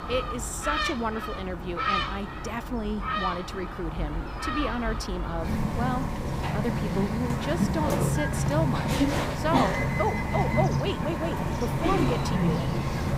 It is such a wonderful interview, and I definitely wanted to recruit him to be on our team of well, other people who just don't sit still much. So, oh, oh, oh, wait, wait, wait! Before we get to you, and